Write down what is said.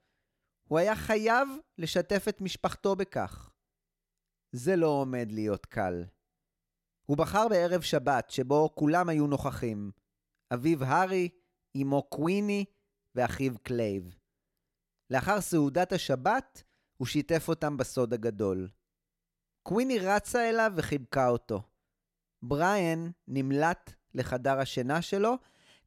הוא היה חייב לשתף את משפחתו בכך. זה לא עומד להיות קל. הוא בחר בערב שבת שבו כולם היו נוכחים, אביו הארי, אמו קוויני ואחיו קלייב. לאחר סעודת השבת, הוא שיתף אותם בסוד הגדול. קוויני רצה אליו וחיבקה אותו. בריין נמלט לחדר השינה שלו,